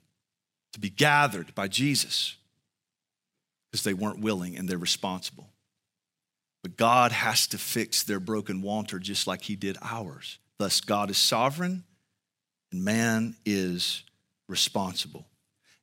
to be gathered by jesus because they weren't willing and they're responsible but god has to fix their broken wanter just like he did ours thus god is sovereign and man is responsible